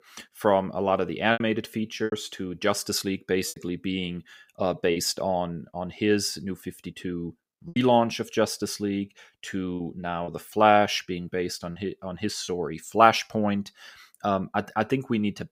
from a lot of the animated features to justice league, basically being uh, based on, on his new 52 relaunch of justice league to now the flash being based on his, on his story flashpoint. Um, I, th- I think we need to